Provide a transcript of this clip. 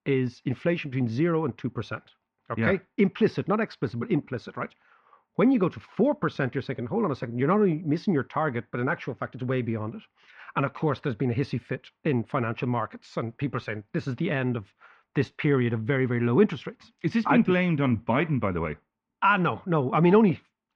is inflation between zero and 2%. Okay. Yeah. Implicit, not explicit, but implicit, right? When you go to 4%, you're saying, hold on a second. You're not only missing your target, but in actual fact, it's way beyond it. And of course, there's been a hissy fit in financial markets. And people are saying, this is the end of this period of very, very low interest rates. Is this being I blamed th- on Biden, by the way? Ah, uh, No, no. I mean, only